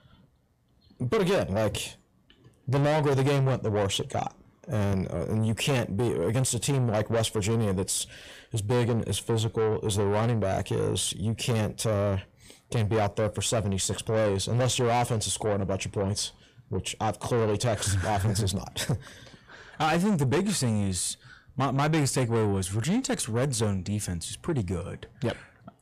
but again, like the longer the game went, the worse it got, and uh, and you can't be against a team like West Virginia that's as big and as physical as their running back is. You can't uh, can be out there for seventy six plays unless your offense is scoring a bunch of points, which I've clearly Texas offense is not. I think the biggest thing is my, my biggest takeaway was Virginia Tech's red zone defense is pretty good. Yep,